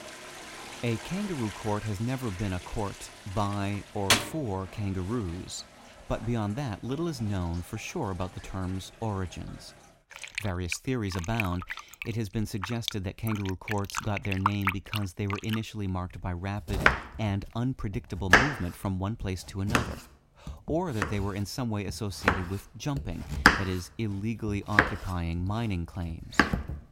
A kangaroo court has never been a court by or for kangaroos, but beyond that little is known for sure about the term's origins. Various theories abound. It has been suggested that kangaroo courts got their name because they were initially marked by rapid and unpredictable movement from one place to another. Or that they were in some way associated with jumping, that is, illegally occupying mining claims.